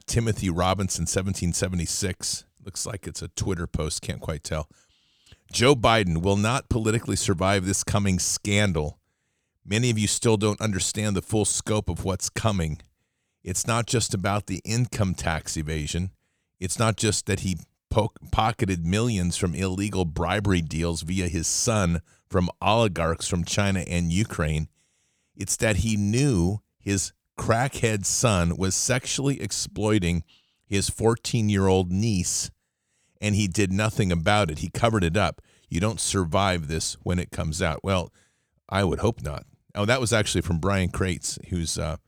Timothy Robinson 1776. Looks like it's a Twitter post, can't quite tell. Joe Biden will not politically survive this coming scandal. Many of you still don't understand the full scope of what's coming. It's not just about the income tax evasion. It's not just that he po- pocketed millions from illegal bribery deals via his son from oligarchs from China and Ukraine. It's that he knew his Crackhead son was sexually exploiting his fourteen-year-old niece, and he did nothing about it. He covered it up. You don't survive this when it comes out. Well, I would hope not. Oh, that was actually from Brian Kratz, who's uh,